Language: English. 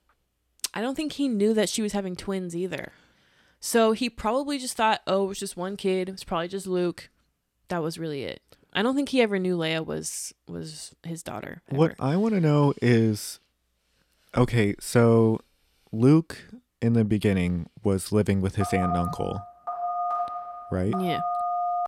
i don't think he knew that she was having twins either so he probably just thought oh it was just one kid it was probably just luke that was really it i don't think he ever knew leia was was his daughter ever. what i want to know is okay so luke in the beginning was living with his aunt and uncle right yeah